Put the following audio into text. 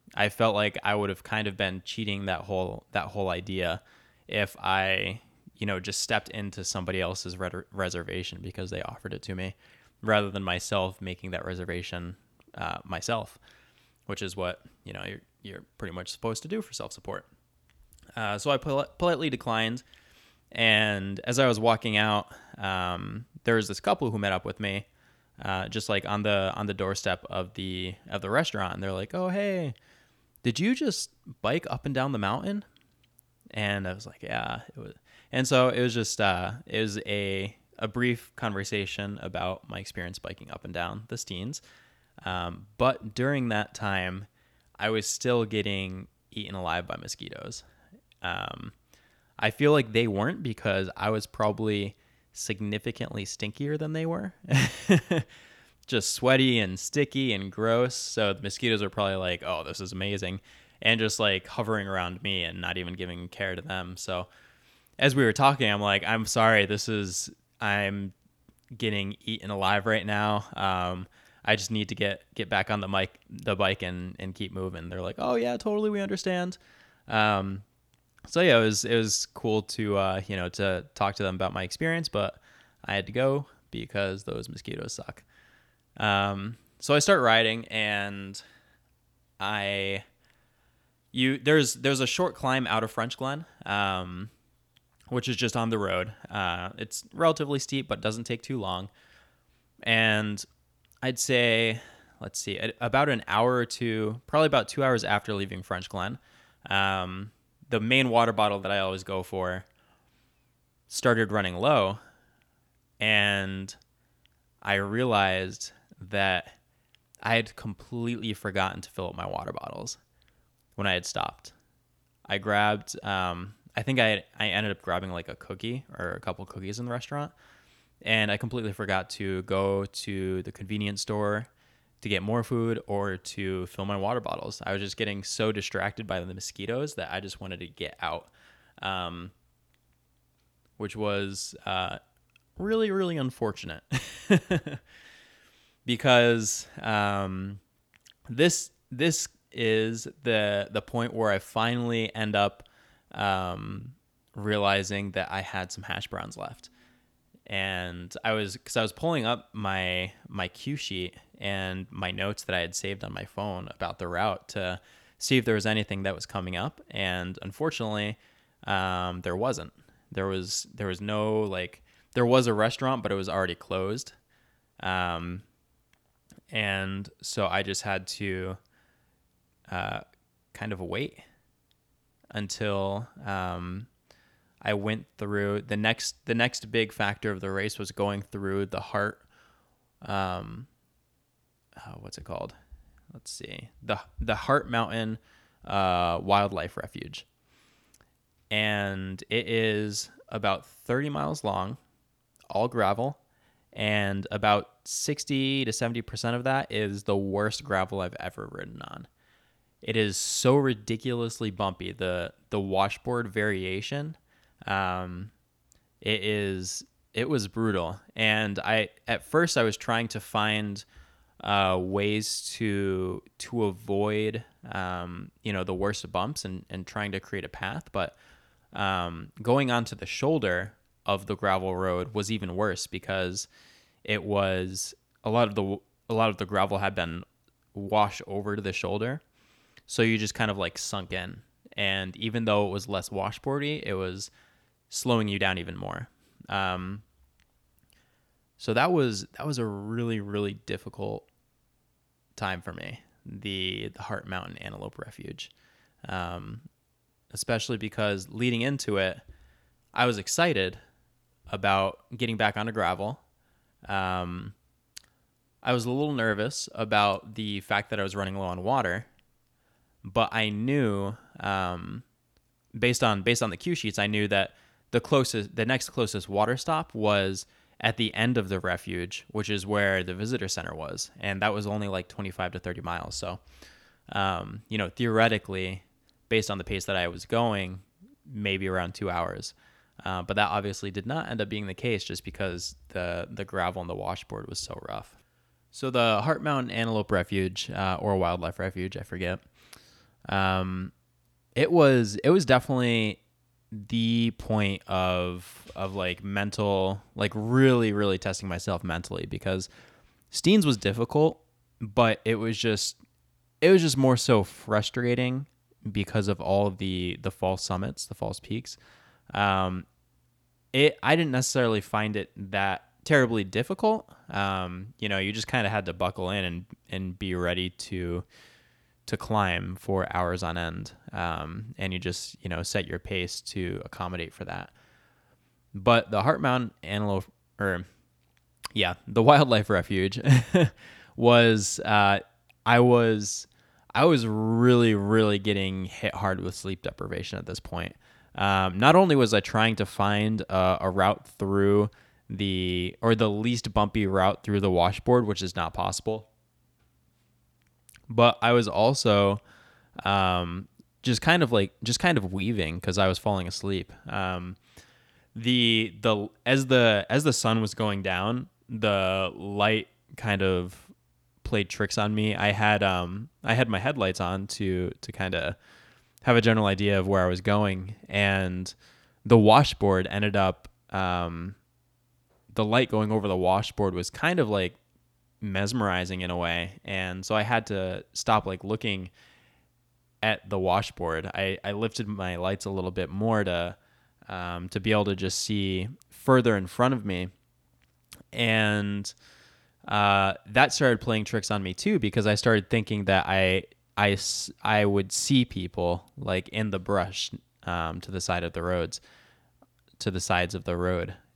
I felt like I would have kind of been cheating that whole that whole idea if I, you know, just stepped into somebody else's ret- reservation because they offered it to me. Rather than myself making that reservation uh, myself, which is what you know you're, you're pretty much supposed to do for self-support, uh, so I pol- politely declined. And as I was walking out, um, there was this couple who met up with me, uh, just like on the on the doorstep of the of the restaurant. And they're like, "Oh, hey, did you just bike up and down the mountain?" And I was like, "Yeah." it was. And so it was just uh, it was a a brief conversation about my experience biking up and down the steens um, but during that time i was still getting eaten alive by mosquitoes um, i feel like they weren't because i was probably significantly stinkier than they were just sweaty and sticky and gross so the mosquitoes were probably like oh this is amazing and just like hovering around me and not even giving care to them so as we were talking i'm like i'm sorry this is I'm getting eaten alive right now. Um, I just need to get, get back on the mic, the bike and, and keep moving. They're like, Oh yeah, totally. We understand. Um, so yeah, it was, it was cool to, uh, you know, to talk to them about my experience, but I had to go because those mosquitoes suck. Um, so I start riding and I, you, there's, there's a short climb out of French Glen. Um, which is just on the road. Uh, it's relatively steep, but doesn't take too long. And I'd say, let's see, about an hour or two, probably about two hours after leaving French Glen, um, the main water bottle that I always go for started running low. And I realized that I had completely forgotten to fill up my water bottles when I had stopped. I grabbed. Um, I think I I ended up grabbing like a cookie or a couple of cookies in the restaurant, and I completely forgot to go to the convenience store to get more food or to fill my water bottles. I was just getting so distracted by the mosquitoes that I just wanted to get out, um, which was uh, really really unfortunate because um, this this is the the point where I finally end up. Um, Realizing that I had some hash browns left. And I was, because I was pulling up my, my cue sheet and my notes that I had saved on my phone about the route to see if there was anything that was coming up. And unfortunately, um, there wasn't. There was, there was no, like, there was a restaurant, but it was already closed. Um, and so I just had to uh, kind of wait until um, i went through the next the next big factor of the race was going through the heart um, oh, what's it called let's see the the heart mountain uh, wildlife refuge and it is about 30 miles long all gravel and about 60 to 70% of that is the worst gravel i've ever ridden on it is so ridiculously bumpy. The, the washboard variation um, it, is, it was brutal. And I, at first I was trying to find uh, ways to, to avoid um, you know the worst bumps and, and trying to create a path. but um, going onto the shoulder of the gravel road was even worse because it was a lot of the, a lot of the gravel had been washed over to the shoulder so you just kind of like sunk in and even though it was less washboardy it was slowing you down even more um, so that was that was a really really difficult time for me the the heart mountain antelope refuge um, especially because leading into it i was excited about getting back onto gravel um, i was a little nervous about the fact that i was running low on water but I knew um, based on based on the cue sheets, I knew that the closest the next closest water stop was at the end of the refuge, which is where the visitor center was. And that was only like 25 to 30 miles. So, um, you know, theoretically, based on the pace that I was going, maybe around two hours. Uh, but that obviously did not end up being the case just because the, the gravel on the washboard was so rough. So the Heart Mountain Antelope Refuge uh, or Wildlife Refuge, I forget um it was it was definitely the point of of like mental like really really testing myself mentally because Steen's was difficult, but it was just it was just more so frustrating because of all of the the false summits the false peaks um it I didn't necessarily find it that terribly difficult um you know you just kind of had to buckle in and and be ready to. To climb for hours on end, um, and you just you know set your pace to accommodate for that. But the Heart Mountain, or er, yeah, the Wildlife Refuge, was uh, I was I was really really getting hit hard with sleep deprivation at this point. Um, not only was I trying to find a, a route through the or the least bumpy route through the washboard, which is not possible. But I was also um, just kind of like just kind of weaving because I was falling asleep. Um, the the as the as the sun was going down, the light kind of played tricks on me. I had um, I had my headlights on to to kind of have a general idea of where I was going, and the washboard ended up um, the light going over the washboard was kind of like. Mesmerizing in a way, and so I had to stop like looking at the washboard. I, I lifted my lights a little bit more to um, to be able to just see further in front of me, and uh, that started playing tricks on me too because I started thinking that I I I would see people like in the brush um, to the side of the roads to the sides of the road